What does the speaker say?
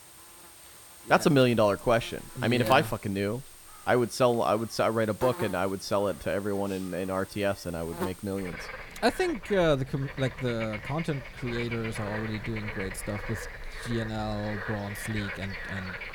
That's a million dollar question. Yeah. I mean, if I fucking knew. I would sell. I would sell, I write a book and I would sell it to everyone in in RTS and I would make millions. I think uh, the com- like the content creators are already doing great stuff with GNL Bronze League and and